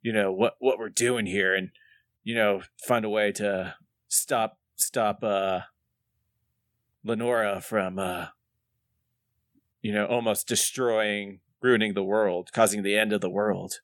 you know, what what we're doing here and, you know, find a way to stop stop uh Lenora from uh you know almost destroying ruining the world, causing the end of the world.